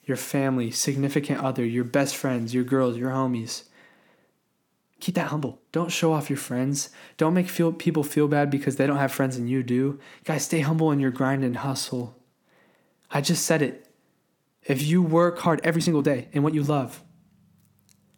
your family, significant other, your best friends, your girls, your homies. Keep that humble. Don't show off your friends. Don't make feel, people feel bad because they don't have friends and you do. Guys, stay humble in your grind and hustle. I just said it. If you work hard every single day in what you love